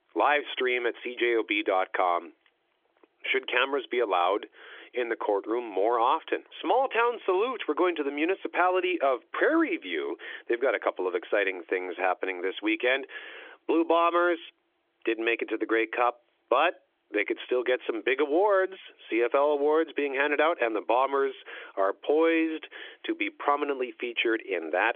Live stream at cjob.com. Should cameras be allowed in the courtroom more often? Small town salute. We're going to the municipality of Prairie View. They've got a couple of exciting things happening this weekend. Blue Bombers didn't make it to the Great Cup, but. They could still get some big awards, CFL awards being handed out, and the Bombers are poised to be prominently featured in that.